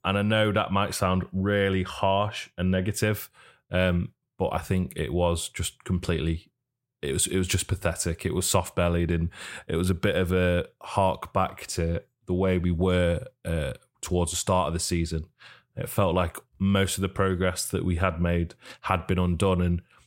and i know that might sound really harsh and negative. Um, but I think it was just completely. It was it was just pathetic. It was soft-bellied, and it was a bit of a hark back to the way we were uh, towards the start of the season. It felt like most of the progress that we had made had been undone, and